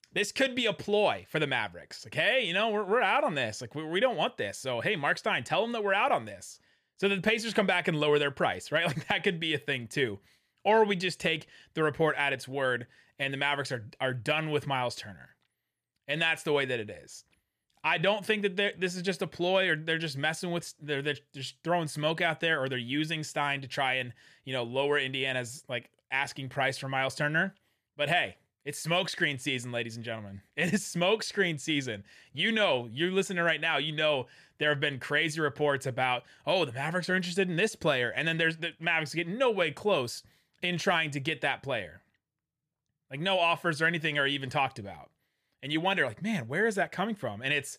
this could be a ploy for the Mavericks. Okay, like, hey, you know, we're, we're out on this. Like we, we don't want this. So hey, Mark Stein, tell them that we're out on this. So that the Pacers come back and lower their price, right? Like that could be a thing too. Or we just take the report at its word and the Mavericks are are done with Miles Turner. And that's the way that it is. I don't think that this is just a ploy, or they're just messing with, they're, they're, they're just throwing smoke out there, or they're using Stein to try and you know lower Indiana's like asking price for Miles Turner. But hey, it's smokescreen season, ladies and gentlemen. It's smokescreen season. You know you're listening right now. You know there have been crazy reports about oh the Mavericks are interested in this player, and then there's the Mavericks getting no way close in trying to get that player, like no offers or anything are even talked about. And you wonder like, man, where is that coming from? And it's